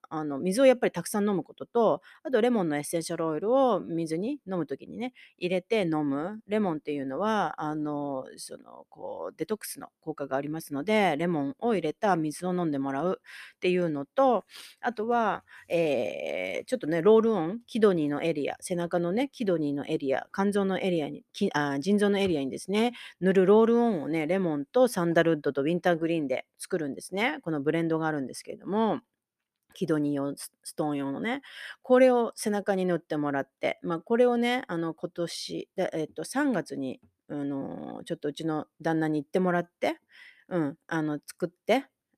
あの水をやっぱりたくさん飲むこととあとレモンのエッセンシャルオイルを水に飲む時にね入れて飲むレモンっていうのはあのそのこうデトックスの効果がありますのでレモンを入れた水を飲んでもらうっていうのとあとは、えー、ちょっとねロールオンキドニーのエリア背中のねキドニーのエリア肝臓のエリアにあ腎臓のエリアにですね塗るロールオンをねレモンとサンダルウッドとウィンターグリーンで作るんですねこのブレンドがあるんですけれども。これを背中に塗ってもらって、まあ、これをねあの今年で、えっと、3月にのちょっとうちの旦那に行ってもらって、うん、あの作って